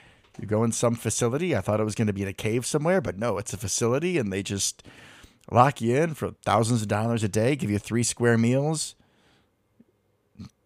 you go in some facility. I thought it was going to be in a cave somewhere, but no, it's a facility and they just. Lock you in for thousands of dollars a day, give you three square meals.